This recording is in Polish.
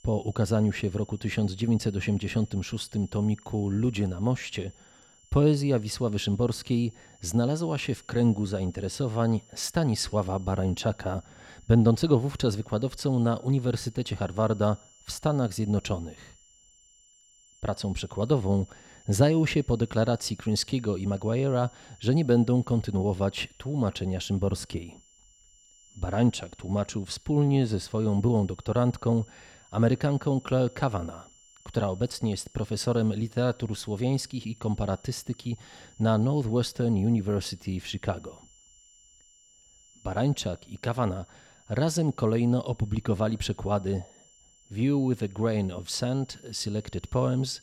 Po ukazaniu się w roku 1986 tomiku Ludzie na moście, poezja Wisławy Szymborskiej znalazła się w kręgu zainteresowań Stanisława Barańczaka, będącego wówczas wykładowcą na Uniwersytecie Harvarda w Stanach Zjednoczonych. Pracą przekładową zajął się po deklaracji Krzyńskiego i Maguire'a, że nie będą kontynuować tłumaczenia Szymborskiej. Barańczak tłumaczył wspólnie ze swoją byłą doktorantką, amerykanką Claire Cavana, która obecnie jest profesorem literatur słowiańskich i komparatystyki na Northwestern University w Chicago. Barańczak i Cavana razem kolejno opublikowali przekłady. View with a grain of sand, selected poems,